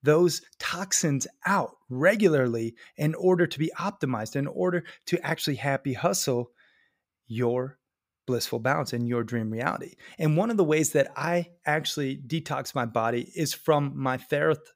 those toxins out regularly in order to be optimized, in order to actually happy hustle your Blissful balance in your dream reality. And one of the ways that I actually detox my body is from my